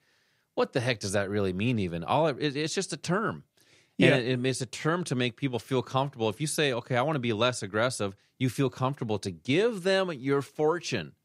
What the heck does that really mean? Even all it, it's just a term, yeah. and it, it's a term to make people feel comfortable. If you say, "Okay, I want to be less aggressive," you feel comfortable to give them your fortune,